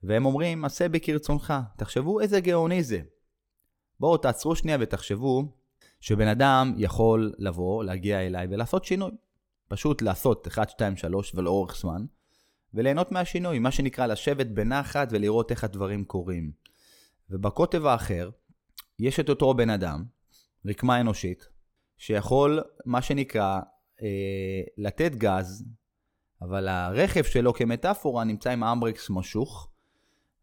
והם אומרים, עשה בי כרצונך. תחשבו איזה גאוני זה. בואו, תעצרו שנייה ותחשבו שבן אדם יכול לבוא, להגיע אליי ולעשות שינוי. פשוט לעשות 1, 2, 3 ולאורך זמן, וליהנות מהשינוי. מה שנקרא, לשבת בנחת ולראות איך הדברים קורים. ובקוטב האחר, יש את אותו בן אדם, רקמה אנושית, שיכול, מה שנקרא, לתת גז, אבל הרכב שלו כמטאפורה נמצא עם האמברקס משוך,